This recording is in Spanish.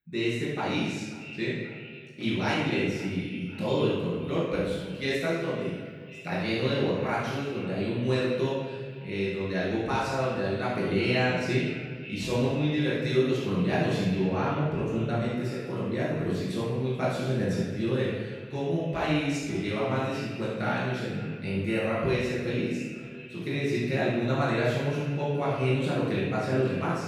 de este país, ¿sí? Y bailes y, y todo, y folclore, pero son fiestas donde está lleno de borrachos, donde hay un muerto, eh, donde algo pasa, donde hay una pelea, ¿sí? Y somos muy divertidos los colombianos y yo amo profundamente ser colombiano, pero sí somos muy falsos en el sentido de cómo un país que lleva más de 50 años en, en guerra puede ser feliz. Eso quiere decir que de alguna manera somos un poco ajenos a lo que le pasa a los demás.